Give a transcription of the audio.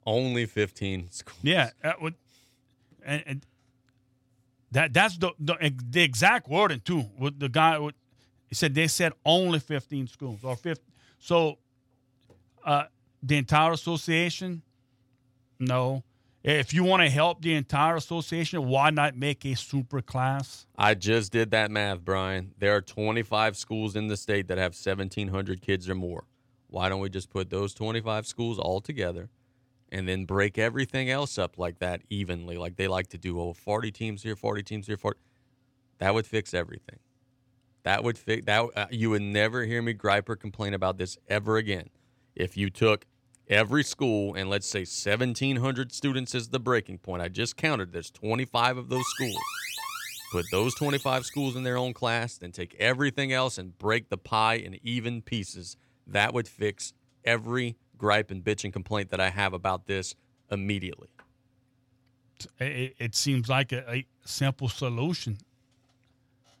only fifteen schools. Yeah, that would, and, and that, that's the, the the exact wording too. what the guy, with, he said they said only fifteen schools or fifth so. Uh, the entire association no if you want to help the entire association why not make a super class i just did that math brian there are 25 schools in the state that have 1700 kids or more why don't we just put those 25 schools all together and then break everything else up like that evenly like they like to do oh 40 teams here 40 teams here 40 that would fix everything that would fi- that uh, you would never hear me gripe or complain about this ever again if you took every school and let's say 1,700 students is the breaking point, I just counted there's 25 of those schools. Put those 25 schools in their own class, then take everything else and break the pie in even pieces. That would fix every gripe and bitch and complaint that I have about this immediately. It seems like a simple solution.